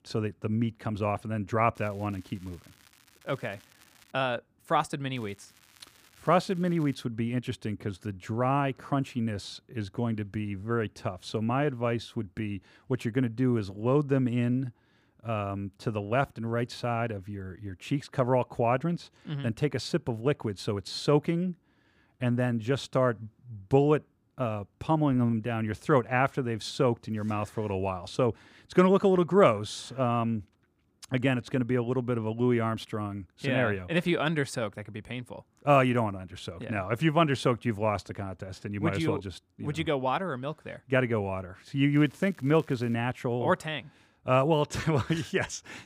so that the meat comes off, and then drop that one and keep moving. Okay. Uh, frosted mini wheats. Frosted mini wheats would be interesting because the dry crunchiness is going to be very tough. So, my advice would be what you're going to do is load them in um, to the left and right side of your, your cheeks, cover all quadrants, mm-hmm. and take a sip of liquid so it's soaking, and then just start bullet. Uh, pummeling them down your throat after they've soaked in your mouth for a little while. So it's going to look a little gross. Um, again, it's going to be a little bit of a Louis Armstrong scenario. Yeah. And if you undersoak, that could be painful. Oh, uh, you don't want to undersoak. Yeah. No. If you've undersoaked, you've lost the contest and you would might you, as well just. You would know, you go water or milk there? Got to go water. So you, you would think milk is a natural. Or tang. Uh, well, t- well, yes.